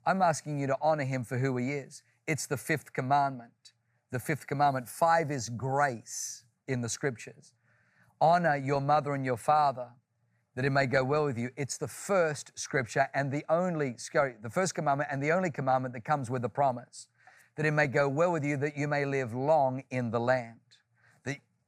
I'm asking you to honor him for who he is. It's the fifth commandment. The fifth commandment, five is grace in the scriptures. Honor your mother and your father, that it may go well with you. It's the first scripture and the only the first commandment and the only commandment that comes with the promise that it may go well with you, that you may live long in the land. That